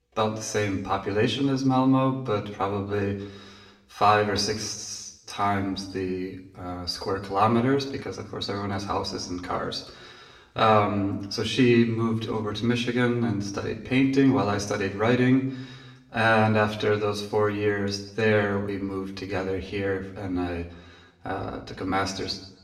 about the same population as Malmo, but probably five or six times the uh, square kilometers because, of course, everyone has houses and cars. Um, so she moved over to Michigan and studied painting while I studied writing. And after those four years there, we moved together here and I uh, took a master's